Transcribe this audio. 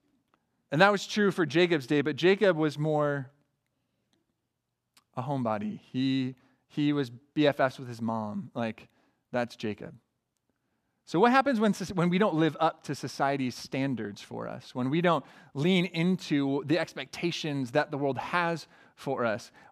And that was true for Jacob's day, but Jacob was more a homebody he, he was bffs with his mom like that's jacob so what happens when, when we don't live up to society's standards for us when we don't lean into the expectations that the world has for us